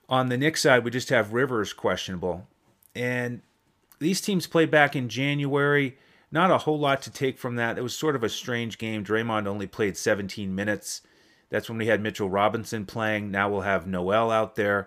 On the Knicks side, we just have Rivers questionable, and these teams played back in January. Not a whole lot to take from that. It was sort of a strange game. Draymond only played seventeen minutes. That's when we had Mitchell Robinson playing. Now we'll have Noel out there.